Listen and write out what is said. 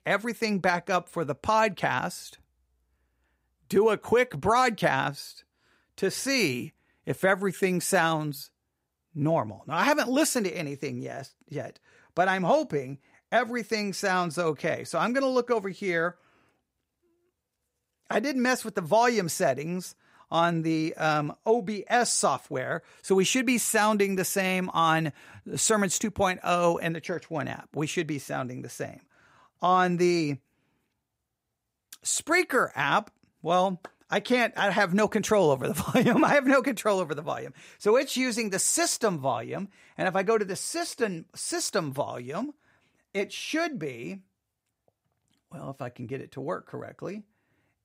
everything back up for the podcast, do a quick broadcast to see if everything sounds normal. Now i haven't listened to anything yet yet. But I'm hoping everything sounds okay. So I'm going to look over here. I didn't mess with the volume settings on the um, OBS software. So we should be sounding the same on Sermons 2.0 and the Church One app. We should be sounding the same. On the Spreaker app, well, I can't, I have no control over the volume. I have no control over the volume. So it's using the system volume. And if I go to the system, system volume, it should be, well, if I can get it to work correctly,